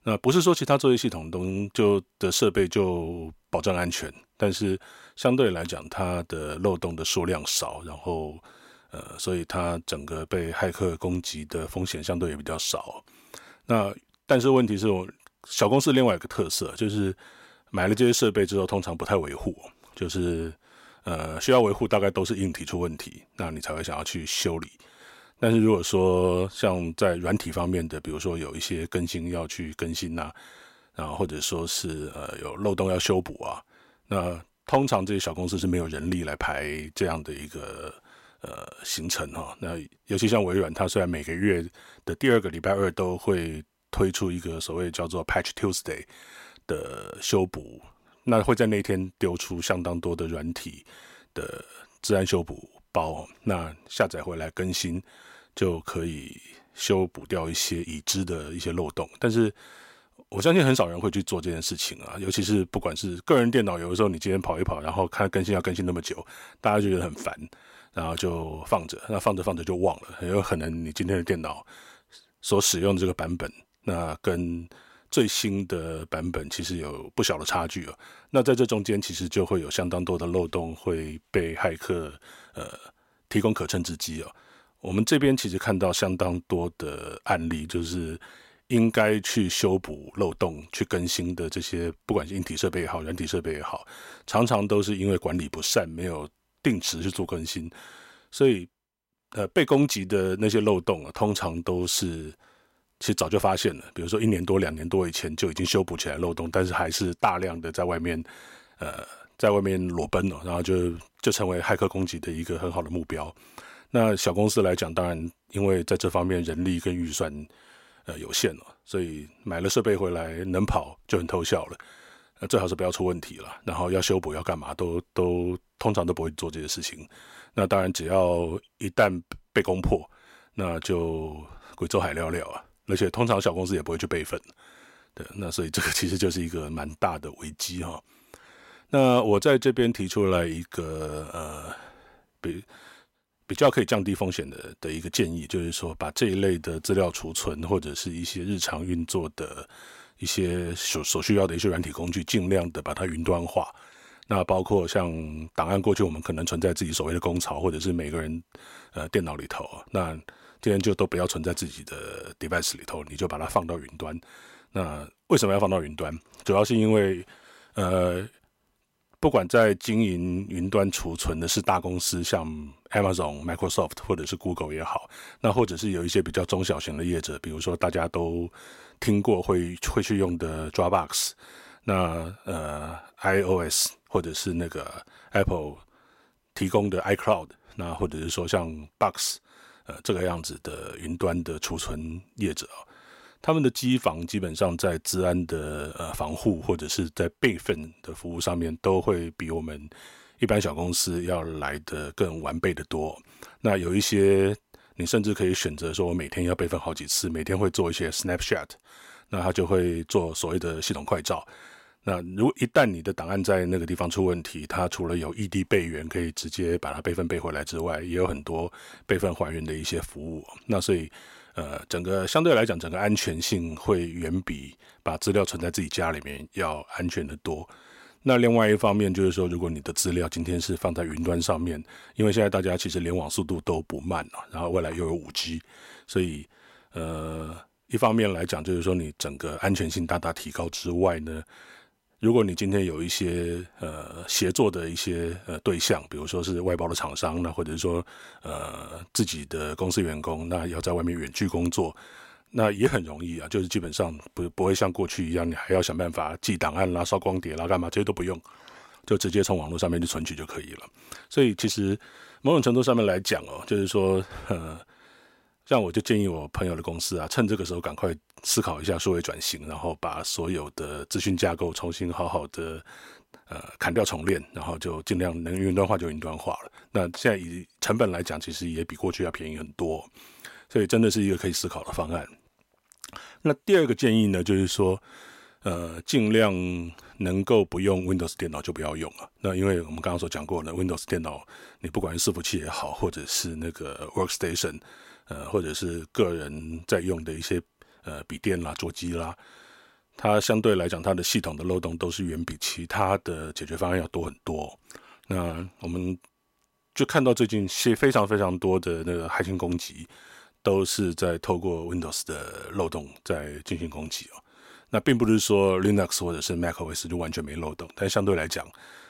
那不是说其他作业系统东就的设备就保障安全，但是相对来讲，它的漏洞的数量少，然后呃，所以它整个被骇客攻击的风险相对也比较少。那但是问题是我，小公司另外一个特色，就是买了这些设备之后，通常不太维护，就是呃需要维护大概都是硬体出问题，那你才会想要去修理。但是如果说像在软体方面的，比如说有一些更新要去更新呐、啊，然后或者说是呃有漏洞要修补啊，那通常这些小公司是没有人力来排这样的一个呃行程哈、啊。那尤其像微软，它虽然每个月的第二个礼拜二都会推出一个所谓叫做 Patch Tuesday 的修补，那会在那天丢出相当多的软体的治安修补包，那下载回来更新。就可以修补掉一些已知的一些漏洞，但是我相信很少人会去做这件事情啊，尤其是不管是个人电脑，有的时候你今天跑一跑，然后看更新要更新那么久，大家就觉得很烦，然后就放着，那放着放着就忘了，很有可能你今天的电脑所使用这个版本，那跟最新的版本其实有不小的差距哦。那在这中间其实就会有相当多的漏洞会被骇客呃提供可乘之机哦。我们这边其实看到相当多的案例，就是应该去修补漏洞、去更新的这些，不管是硬体设备也好，软体设备也好，常常都是因为管理不善，没有定时去做更新，所以呃，被攻击的那些漏洞啊，通常都是其实早就发现了，比如说一年多、两年多以前就已经修补起来漏洞，但是还是大量的在外面，呃，在外面裸奔了、哦，然后就就成为骇客攻击的一个很好的目标。那小公司来讲，当然因为在这方面人力跟预算呃有限了、哦，所以买了设备回来能跑就很偷笑了。那、呃、最好是不要出问题了，然后要修补要干嘛都都通常都不会做这些事情。那当然，只要一旦被攻破，那就鬼走海了了啊！而且通常小公司也不会去备份，对。那所以这个其实就是一个蛮大的危机哈、哦。那我在这边提出来一个呃，比。比较可以降低风险的的一个建议，就是说把这一类的资料储存，或者是一些日常运作的一些所所需要的一些软体工具，尽量的把它云端化。那包括像档案，过去我们可能存在自己所谓的工厂或者是每个人呃电脑里头，那今天就都不要存在自己的 device 里头，你就把它放到云端。那为什么要放到云端？主要是因为呃。不管在经营云端储存的是大公司，像 Amazon、Microsoft 或者是 Google 也好，那或者是有一些比较中小型的业者，比如说大家都听过会会去用的 Dropbox，那呃 iOS 或者是那个 Apple 提供的 iCloud，那或者是说像 Box 呃这个样子的云端的储存业者他们的机房基本上在治安的呃防护，或者是在备份的服务上面，都会比我们一般小公司要来的更完备的多。那有一些，你甚至可以选择说，我每天要备份好几次，每天会做一些 snapshot，那他就会做所谓的系统快照。那如果一旦你的档案在那个地方出问题，它除了有异地备员可以直接把它备份备回来之外，也有很多备份还原的一些服务。那所以。呃，整个相对来讲，整个安全性会远比把资料存在自己家里面要安全的多。那另外一方面就是说，如果你的资料今天是放在云端上面，因为现在大家其实联网速度都不慢然后未来又有五 G，所以呃，一方面来讲就是说，你整个安全性大大提高之外呢。如果你今天有一些呃协作的一些呃对象，比如说是外包的厂商呢，或者是说呃自己的公司员工，那要在外面远距工作，那也很容易啊，就是基本上不不会像过去一样，你还要想办法寄档案啦、烧光碟啦、干嘛这些都不用，就直接从网络上面去存取就可以了。所以其实某种程度上面来讲哦，就是说呃。这样我就建议我朋友的公司啊，趁这个时候赶快思考一下数位转型，然后把所有的资讯架构重新好好的呃砍掉重练，然后就尽量能云端化就云端化了。那现在以成本来讲，其实也比过去要便宜很多，所以真的是一个可以思考的方案。那第二个建议呢，就是说呃尽量能够不用 Windows 电脑就不要用啊。那因为我们刚刚所讲过呢 w i n d o w s 电脑你不管是伺服器也好，或者是那个 Workstation。呃，或者是个人在用的一些呃笔电啦、座机啦，它相对来讲，它的系统的漏洞都是远比其他的解决方案要多很多。那我们就看到最近些非常非常多的那个海客攻击，都是在透过 Windows 的漏洞在进行攻击哦。那并不是说 Linux 或者是 MacOS 就完全没漏洞，但相对来讲